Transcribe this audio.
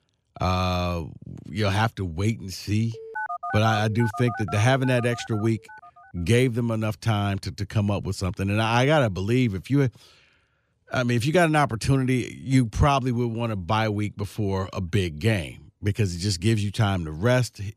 Uh you'll have to wait and see. But I, I do think that the, having that extra week gave them enough time to to come up with something. And I, I gotta believe if you I mean if you got an opportunity, you probably would want to buy a week before a big game because it just gives you time to rest,